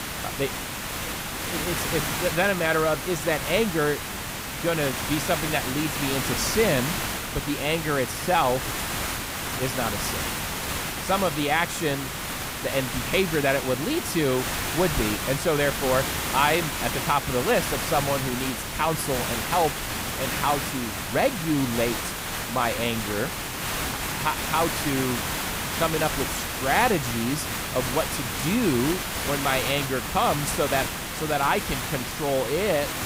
it, it's is then a matter of is that anger going to be something that leads me into sin? But the anger itself is not a sin. Some of the action and behavior that it would lead to would be, and so therefore, I'm at the top of the list of someone who needs counsel and help and how to regulate my anger, how, how to coming up with strategies of what to do when my anger comes so that so that I can control it